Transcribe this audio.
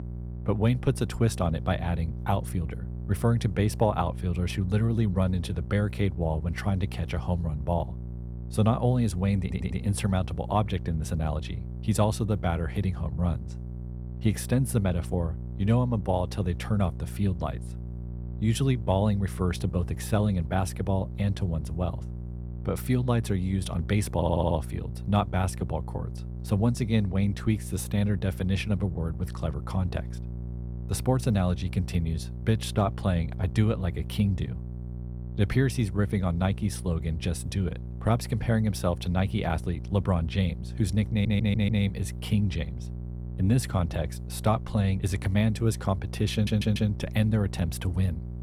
But Wayne puts a twist on it by adding "outfielder." Referring to baseball outfielders who literally run into the barricade wall when trying to catch a home run ball. So, not only is Wayne the insurmountable object in this analogy, he's also the batter hitting home runs. He extends the metaphor, you know I'm a ball till they turn off the field lights. Usually, balling refers to both excelling in basketball and to one's wealth. But field lights are used on baseball fields, not basketball courts. So, once again, Wayne tweaks the standard definition of a word with clever context the sports analogy continues bitch stop playing i do it like a king do it appears he's riffing on nike's slogan just do it perhaps comparing himself to nike athlete lebron james whose nickname is king james in this context stop playing is a command to his competition to end their attempts to win